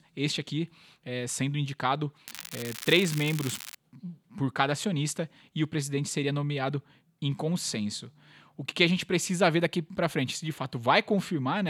este aqui sendo indicado três membros por cada acionista e o presidente seria nomeado em consenso. O que a gente precisa ver daqui para frente, se de fato vai confirmar